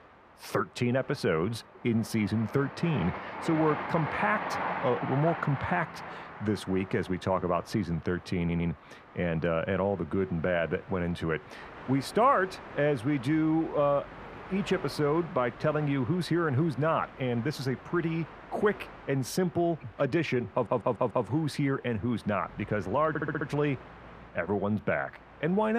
thirteen episodes in season thirteen. So we're compact. Uh, we're more compact this week as we talk about season thirteen and uh, and all the good and bad that went into it. We start as we do. Uh, each episode by telling you who's here and who's not. And this is a pretty quick and simple edition of who's here and who's not, because largely everyone's back. And why